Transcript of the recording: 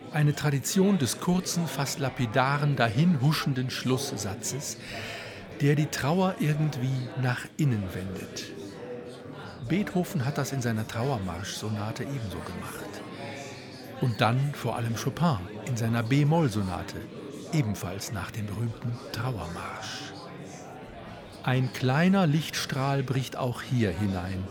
eine Tradition des kurzen, fast lapidaren dahinhuschenden Schlusssatzes. Der die Trauer irgendwie nach innen wendet. Beethoven hat das in seiner Trauermarschsonate ebenso gemacht, und dann vor allem Chopin in seiner b moll sonate ebenfalls nach dem berühmten Trauermarsch. Ein kleiner Lichtstrahl bricht auch hier hinein